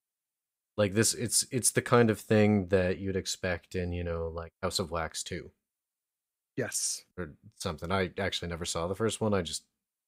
Like this, it's it's the kind of thing that you'd expect in you know, like House of Wax 2. Yes. Or something. I actually never saw the first one. I just